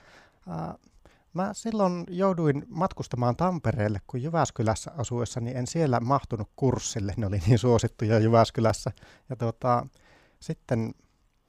Mä silloin jouduin matkustamaan Tampereelle, kun Jyväskylässä asuessa, niin en siellä mahtunut kurssille, ne oli niin suosittuja Jyväskylässä. Ja tuota, sitten,